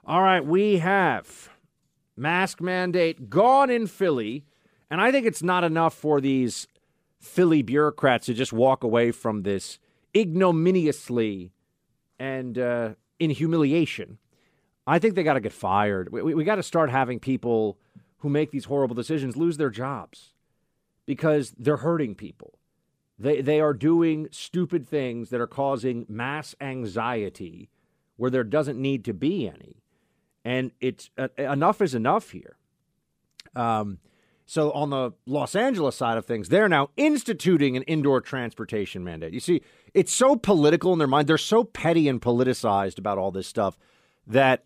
All right, we have mask mandate gone in Philly. And I think it's not enough for these. Philly bureaucrats who just walk away from this ignominiously and uh, in humiliation I think they got to get fired we, we, we got to start having people who make these horrible decisions lose their jobs because they're hurting people they they are doing stupid things that are causing mass anxiety where there doesn't need to be any and it's uh, enough is enough here Um. So, on the Los Angeles side of things, they're now instituting an indoor transportation mandate. You see, it's so political in their mind. They're so petty and politicized about all this stuff that